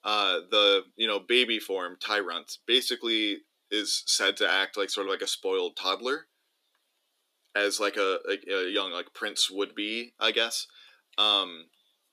the, you know, baby form, Tyrant, basically is said to act like sort of like a spoiled toddler as like a, a, a young, like, prince would be, I guess. Um,